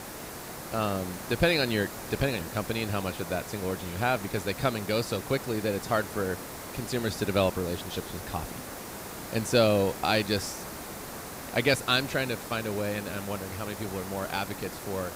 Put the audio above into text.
um, depending on your depending on your company and how much of that single origin you have because they come and go so quickly that it's hard for consumers to develop relationships with coffee and so i just i guess i'm trying to find a way and i'm wondering how many people are more advocates for